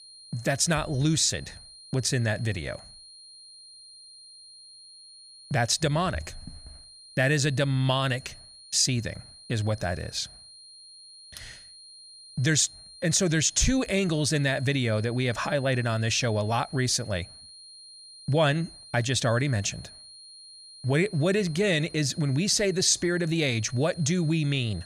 not lucid what's in that video that's demonic that is a demonic seething is what that is there's, and so there's two angles in that video that we have highlighted on this show a lot recently one i just already mentioned what, it, what again is when we say the spirit of the age what do we mean